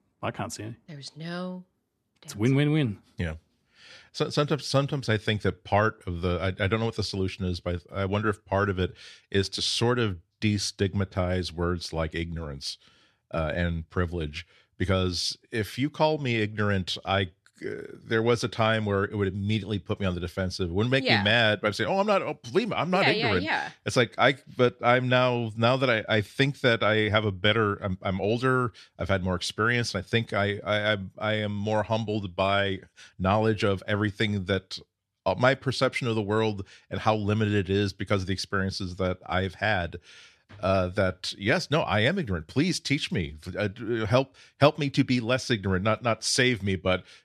I can't see any. There is no. Downside. It's win win win. Yeah. So sometimes sometimes I think that part of the I, I don't know what the solution is, but I wonder if part of it is to sort of destigmatize words like ignorance, uh, and privilege. Because if you call me ignorant, I uh, there was a time where it would immediately put me on the defensive. It wouldn't make yeah. me mad, but I'd say, "Oh, I'm not. Oh, I'm not yeah, ignorant." Yeah, yeah. It's like I, but I'm now. Now that I, I think that I have a better, I'm, I'm older. I've had more experience, and I think I, I, I, I am more humbled by knowledge of everything that uh, my perception of the world and how limited it is because of the experiences that I've had uh that yes no i am ignorant please teach me uh, help help me to be less ignorant not not save me but